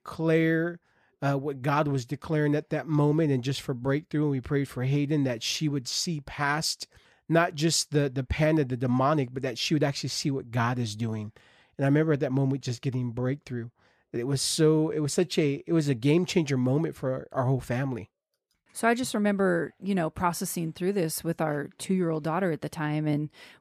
uh, what God was declaring at that moment and just for breakthrough. And we prayed for Hayden that she would see past not just the the panda the demonic but that she would actually see what god is doing and i remember at that moment just getting breakthrough it was so it was such a it was a game-changer moment for our, our whole family so i just remember you know processing through this with our two-year-old daughter at the time and